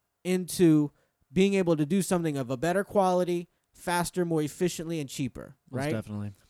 into being able to do something of a better quality. Faster, more efficiently, and cheaper. Right. Most definitely.